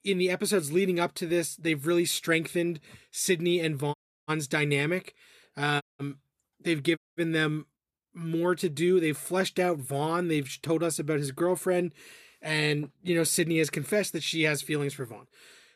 in the episodes leading up to this, they've really strengthened Sydney and Vaughn's dynamic. Um, they've given them more to do. They've fleshed out Vaughn. They've told us about his girlfriend. And, you know, Sydney has confessed that she has feelings for Vaughn.